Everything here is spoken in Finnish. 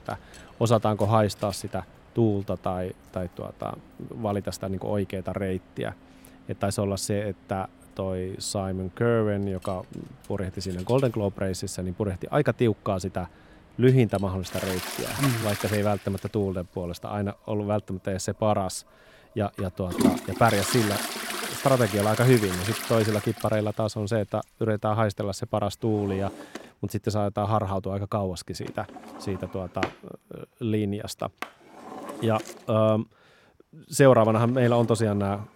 osataanko haistaa sitä tuulta tai, tai tuota, valita sitä niin oikeaa reittiä. Et taisi olla se, että toi Simon Curran, joka purjehti siinä Golden Globe Raceissa, niin purjehti aika tiukkaa sitä lyhintä mahdollista reittiä, mm. vaikka se ei välttämättä tuulten puolesta aina ollut välttämättä edes se paras ja, ja, tuota, ja pärjäs sillä strategialla aika hyvin. Ja sitten toisilla kippareilla taas on se, että yritetään haistella se paras tuuli, mutta sitten saadaan harhautua aika kauaskin siitä, siitä tuota, äh, linjasta. Ja äh, seuraavanahan meillä on tosiaan nämä